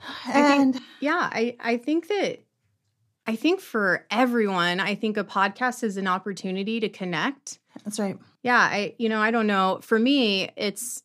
and I think, yeah i i think that i think for everyone i think a podcast is an opportunity to connect that's right yeah i you know i don't know for me it's